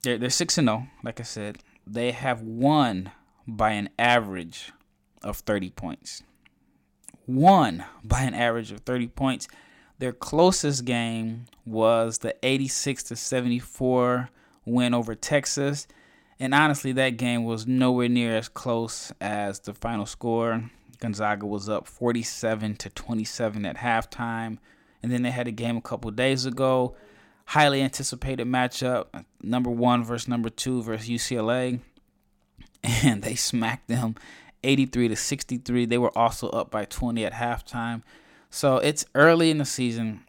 They're six and zero. Like I said, they have won by an average of thirty points. Won by an average of 30 points. Their closest game was the 86 to 74 win over Texas, and honestly, that game was nowhere near as close as the final score. Gonzaga was up 47 to 27 at halftime, and then they had a game a couple days ago, highly anticipated matchup number one versus number two versus UCLA, and they smacked them. 83 to 63. They were also up by 20 at halftime. So, it's early in the season,